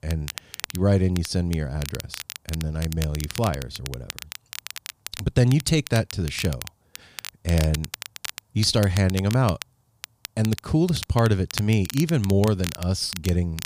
And you write in, you send me your address, and then I mail you flyers or whatever. But then you take that to the show, and. You start handing them out, and the coolest part of it to me, even more than us getting